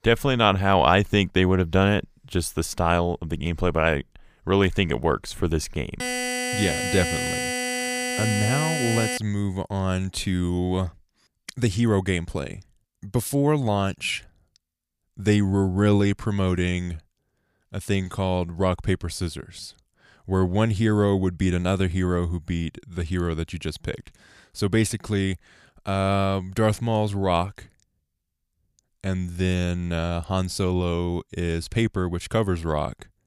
definitely not how i think they would have done it just the style of the gameplay but i really think it works for this game yeah definitely and uh, now let's move on to the hero gameplay before launch they were really promoting a thing called rock paper scissors, where one hero would beat another hero who beat the hero that you just picked. So basically, uh, Darth Maul's rock, and then uh, Han Solo is paper, which covers rock.